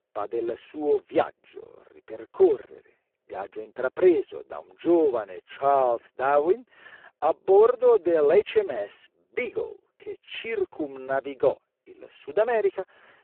Del suo viaggio, ripercorrere viaggio intrapreso da un giovane Charles Darwin a bordo dell'HMS Beagle, che circumnavigò il Sud America